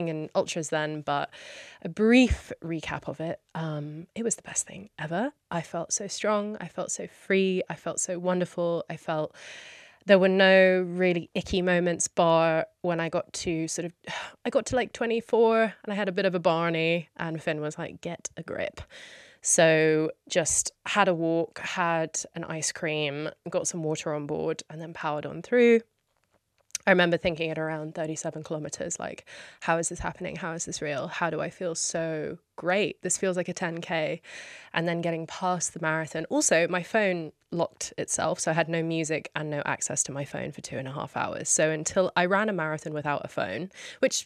and ultras then. But a brief recap of it: um, it was the best thing ever. I felt so strong. I felt so free. I felt so wonderful. I felt there were no really icky moments, bar when I got to sort of I got to like 24, and I had a bit of a Barney, and Finn was like, "Get a grip." So, just had a walk, had an ice cream, got some water on board, and then powered on through. I remember thinking at around 37 kilometers, like, how is this happening? How is this real? How do I feel so great? This feels like a 10K. And then getting past the marathon. Also, my phone locked itself. So, I had no music and no access to my phone for two and a half hours. So, until I ran a marathon without a phone, which